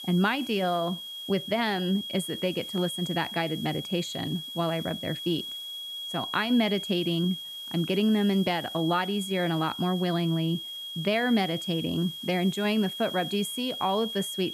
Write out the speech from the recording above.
And my deal with them is that they get to listen to that guided meditation while I rub their feet. So, I'm meditating, I'm getting them in bed a lot easier and a lot more willingly. They're meditating, they're enjoying the foot rub. Do you see all of the